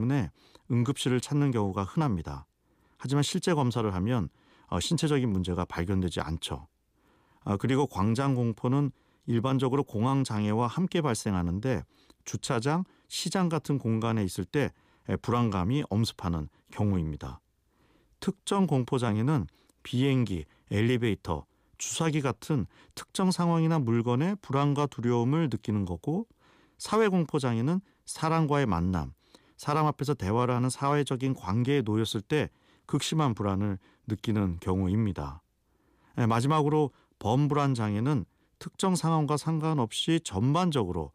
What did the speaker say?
응급실을 찾는 경우가 흔합니다. 하지만 실제 검사를 하면 신체적인 문제가 발견되지 않죠. 아, 그리고 광장 공포는 일반적으로 공황장애와 함께 발생하는데 주차장 시장 같은 공간에 있을 때 불안감이 엄습하는 경우입니다. 특정 공포장애는 비행기, 엘리베이터, 주사기 같은 특정 상황이나 물건에 불안과 두려움을 느끼는 거고 사회공포장애는 사람과의 만남, 사람 앞에서 대화를 하는 사회적인 관계에 놓였을 때 극심한 불안을 느끼는 경우입니다. 마지막으로 범불안장애는 특정 상황과 상관없이 전반적으로